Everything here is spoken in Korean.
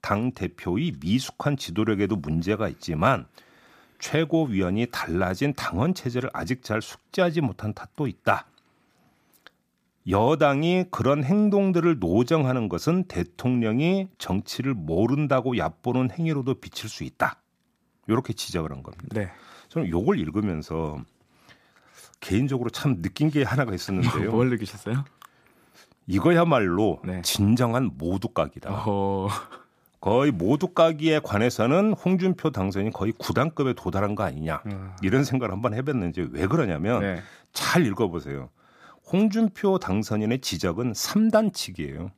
당대표의 미숙한 지도력에도 문제가 있지만 최고위원이 달라진 당원 체제를 아직 잘 숙지하지 못한 탓도 있다. 여당이 그런 행동들을 노정하는 것은 대통령이 정치를 모른다고 얕보는 행위로도 비칠 수 있다. 이렇게 지적을 한 겁니다. 저는 요걸 읽으면서 개인적으로 참 느낀 게 하나가 있었는데요. 뭐, 뭘 느끼셨어요? 이거야말로 네. 진정한 모두각이다. 어허... 거의 모두각이에 관해서는 홍준표 당선인 거의 구단급에 도달한 거 아니냐 아... 이런 생각을 한번 해봤는데왜 그러냐면 네. 잘 읽어보세요. 홍준표 당선인의 지적은